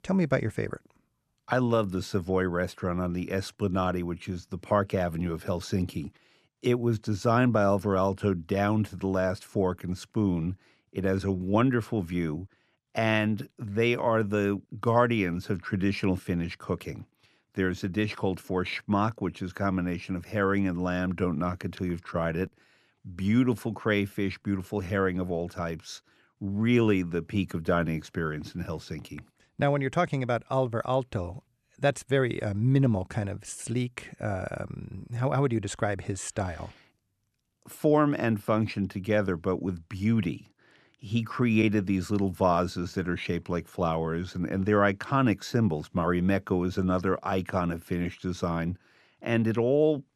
tell me about your favorite. i love the savoy restaurant on the esplanade which is the park avenue of helsinki it was designed by alvar aalto down to the last fork and spoon it has a wonderful view. And they are the guardians of traditional Finnish cooking. There's a dish called for schmack, which is a combination of herring and lamb. Don't knock until you've tried it. Beautiful crayfish, beautiful herring of all types. Really the peak of dining experience in Helsinki. Now, when you're talking about Alvar Alto, that's very uh, minimal, kind of sleek. Um, how, how would you describe his style? Form and function together, but with beauty he created these little vases that are shaped like flowers and, and they're iconic symbols marimekko is another icon of finnish design and it all